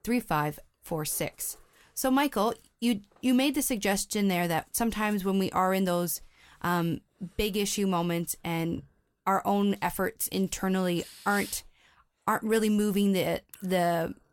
So Michael, you, you made the suggestion there that sometimes when we are in those, um, big issue moments and our own efforts internally aren't aren't really moving the the